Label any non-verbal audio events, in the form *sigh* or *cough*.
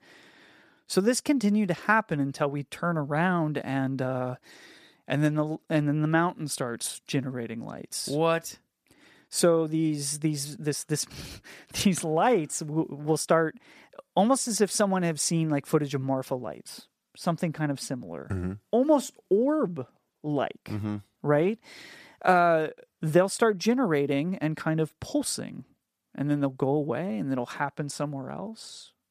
so this continued to happen until we turn around and uh and then the and then the mountain starts generating lights what so these these this this *laughs* these lights w- will start almost as if someone have seen like footage of morphe lights something kind of similar mm-hmm. almost orb like mm-hmm. right uh they'll start generating and kind of pulsing and then they'll go away and it'll happen somewhere else